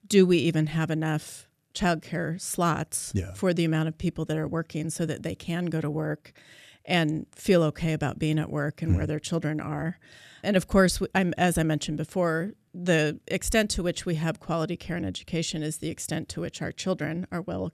do we even have enough childcare slots yeah. for the amount of people that are working so that they can go to work and feel okay about being at work and mm-hmm. where their children are and of course I'm, as i mentioned before the extent to which we have quality care and education is the extent to which our children are well